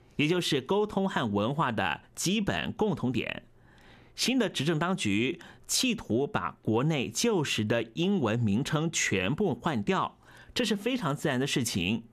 也就是沟通和文化的基本共同点。新的执政当局企图把国内旧时的英文名称全部换掉，这是非常自然的事情